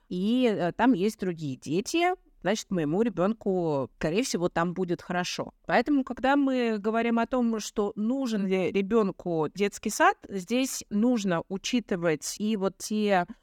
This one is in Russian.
И а, там есть другие дети, значит, моему ребенку, скорее всего, там будет хорошо. Поэтому, когда мы говорим о том, что нужен ли ребенку детский сад, здесь нужно учитывать и вот те